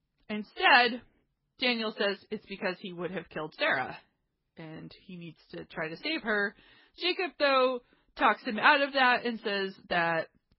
Instead, Daniel says it's because he would have killed Sarah and he needs to try to save her. Jacob though, talks him out of that and says that